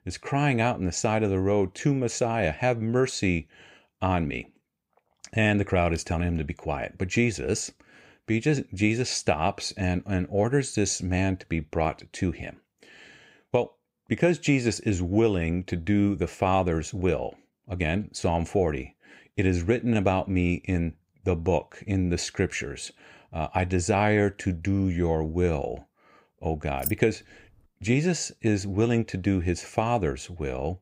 is crying out in the side of the road to Messiah, "Have mercy on me," and the crowd is telling him to be quiet. But Jesus, Jesus stops and, and orders this man to be brought to him. Because Jesus is willing to do the Father's will, again, Psalm 40. It is written about me in the book, in the scriptures. Uh, I desire to do your will, O God. Because Jesus is willing to do his Father's will.